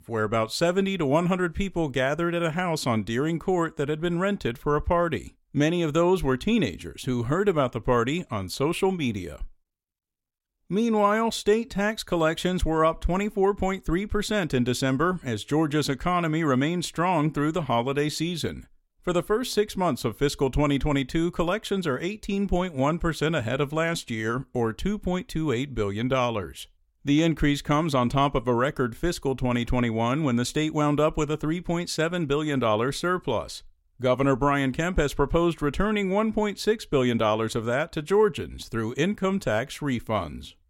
where about 70 to 100 people gathered at a house on Deering Court that had been rented for a party. Many of those were teenagers who heard about the party on social media. Meanwhile, state tax collections were up 24.3% in December as Georgia's economy remained strong through the holiday season. For the first six months of fiscal 2022, collections are 18.1% ahead of last year, or $2.28 billion. The increase comes on top of a record fiscal 2021 when the state wound up with a $3.7 billion surplus. Governor Brian Kemp has proposed returning $1.6 billion of that to Georgians through income tax refunds.